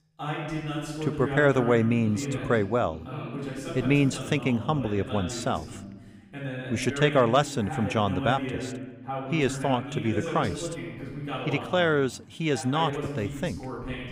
To prepare the way means to pray well, it means thinking humbly of oneself. We should take our lesson from John the Baptist. He is thought to be the Christ. He declares he is not what they think.